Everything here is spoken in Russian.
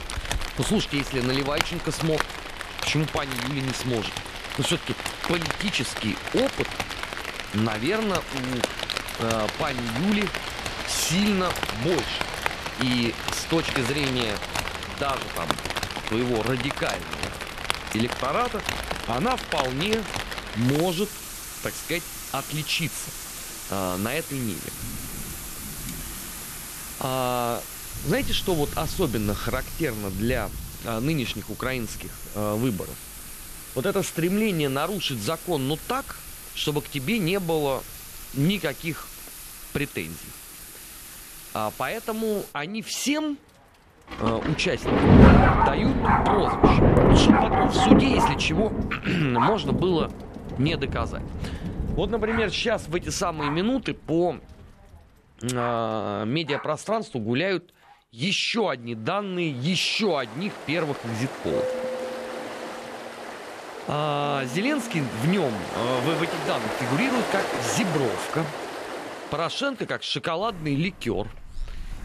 Ну, слушайте, если Наливайченко смог, почему пани Юли не сможет? Но все-таки политический опыт, наверное, у э, пани Юли сильно больше. И с точки зрения даже там своего радикального электората она вполне может, так сказать, отличиться э, на этой неве. А... Знаете, что вот особенно характерно для а, нынешних украинских а, выборов? Вот это стремление нарушить закон, но так, чтобы к тебе не было никаких претензий. А, поэтому они всем а, участникам дают прозвище. Ну, чтобы потом в суде, если чего, можно было не доказать. Вот, например, сейчас в эти самые минуты по а, медиапространству гуляют еще одни данные, еще одних первых экзитполов. Зеленский в нем, в этих данных фигурирует как зебровка, Порошенко как шоколадный ликер,